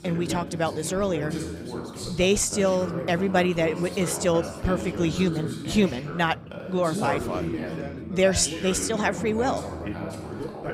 and we talked about this earlier, they still. Everybody that is still perfectly human. Human, not glorified. glorified. They're, they still have free will.